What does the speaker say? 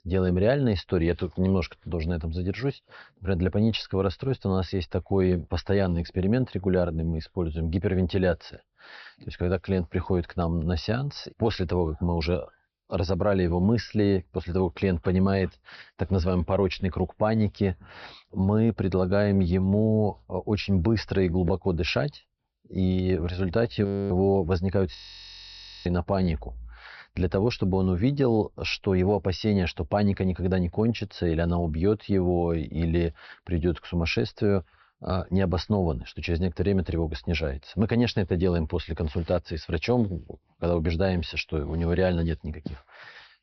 Делаем реальные истории. Я тут немножко должен на этом задержусь. Например, для панического расстройства у нас есть такой постоянный эксперимент, регулярный. Мы используем гипервентиляцию. То есть, когда клиент приходит к нам на сеанс, после того как мы уже разобрали его мысли, после того как клиент понимает так называемый порочный круг паники, мы предлагаем ему очень быстро и глубоко дышать, и в результате него возникают похожие на панику для того, чтобы он увидел, что его опасения, что паника никогда не кончится, или она убьет его, или придет к сумасшествию, не обоснованы, что через некоторое время тревога снижается. Мы, конечно, это делаем после консультации с врачом, когда убеждаемся, что у него реально нет никаких